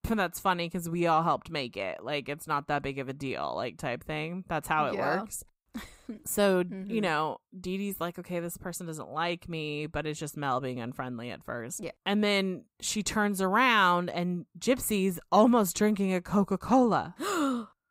That's funny because we all helped make it, like it's not that big of a deal, like type thing. That's how it yeah. works. so, mm-hmm. you know, Dee Dee's like, Okay, this person doesn't like me, but it's just Mel being unfriendly at first, yeah. and then she turns around, and Gypsy's almost drinking a Coca Cola.